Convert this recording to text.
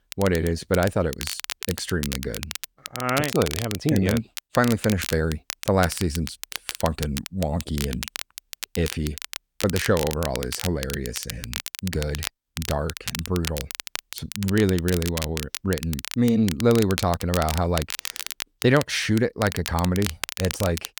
what it is but i thought it was extremely good i right. haven't seen and it yet finally finished barry the last season's fucking wonky and iffy but the show overall is hilarious and good dark and brutal it's really really well written me and lily were talking about how like they don't shoot it like a comedy it's like